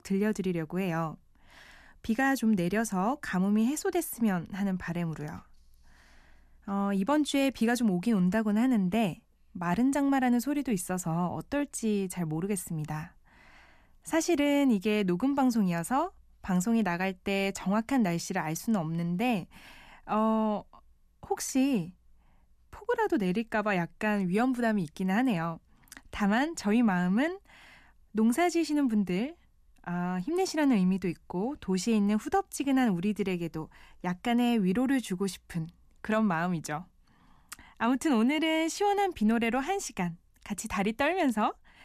들려 드리려고 해요. 비가 좀 내려서 감뭄이 해소됐으면 하는 바람으로요. 어, 이번 주에 비가 좀 오긴 온다고는 하는데 마른 장마라는 소리도 있어서 어떨지 잘 모르겠습니다 사실은 이게 녹음방송이어서 방송이 나갈 때 정확한 날씨를 알 수는 없는데 어~ 혹시 폭우라도 내릴까봐 약간 위험부담이 있긴 하네요 다만 저희 마음은 농사지으시는 분들 아~ 어, 힘내시라는 의미도 있고 도시에 있는 후덥지근한 우리들에게도 약간의 위로를 주고 싶은 그런 마음이죠. 아무튼 오늘은 시원한 비노래로 (1시간) 같이 다리 떨면서